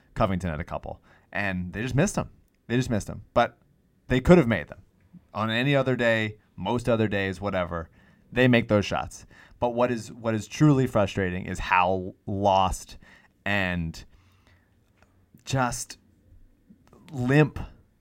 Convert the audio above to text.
covington had a couple and they just missed them they just missed them but they could have made them on any other day most other days whatever they make those shots but what is what is truly frustrating is how lost and just limp